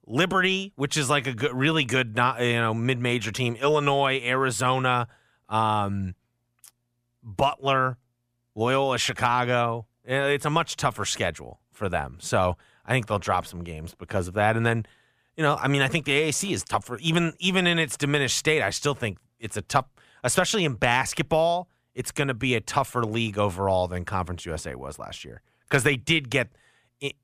Liberty, which is like a good, really good not, you know, mid major team. Illinois, Arizona, um, Butler, Loyola Chicago. It's a much tougher schedule for them. So I think they'll drop some games because of that. And then you know, I mean, I think the AAC is tougher, even even in its diminished state. I still think it's a tough, especially in basketball. It's going to be a tougher league overall than Conference USA was last year because they did get.